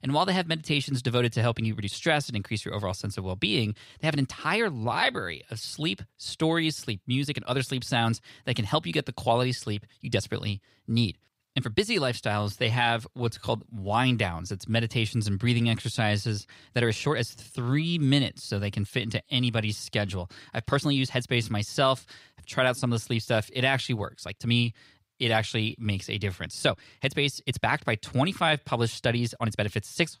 And while they have meditations devoted to helping you reduce stress and increase your overall sense of well being, they have an entire library of sleep stories, sleep music, and other sleep sounds that can help you get the quality sleep you desperately need. And for busy lifestyles, they have what's called wind downs. It's meditations and breathing exercises that are as short as three minutes so they can fit into anybody's schedule. I personally use Headspace myself. I've tried out some of the sleep stuff. It actually works. Like to me, it actually makes a difference. So, Headspace, it's backed by 25 published studies on its benefits,